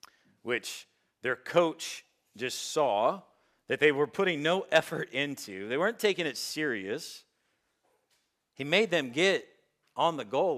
which their coach just saw that they were putting no effort into, they weren't taking it serious, he made them get on the goal